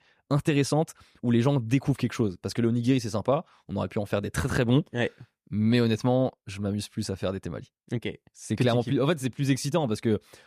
intéressante où les gens découvrent quelque chose. Parce que le onigiri c'est sympa. On aurait pu en faire des très très bons. Ouais. Mais honnêtement, je m'amuse plus à faire des témoignages Ok. C'est Petit clairement qui... plus. En fait, c'est plus excitant parce que